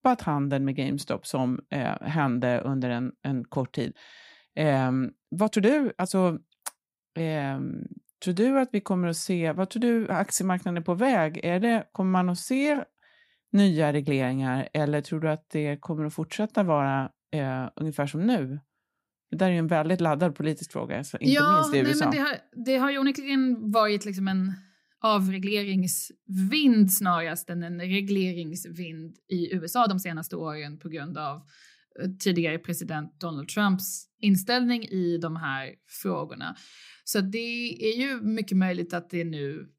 handeln med GameStop som eh, hände under en, en kort tid. Eh, vad tror du, alltså, eh, Tror du att vi kommer att se, vad tror du aktiemarknaden är på väg? Är det, kommer man att se nya regleringar eller tror du att det kommer att fortsätta vara eh, ungefär som nu? Det där är ju en väldigt laddad politisk fråga, alltså, inte ja, minst i USA. Nej, men det, har, det har ju onekligen varit liksom en avregleringsvind snarast än en regleringsvind i USA de senaste åren på grund av eh, tidigare president Donald Trumps inställning i de här frågorna. Så det är ju mycket möjligt att det nu